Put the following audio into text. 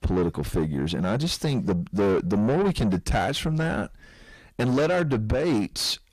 political figures. And I just think the, the the more we can detach from that and let our debates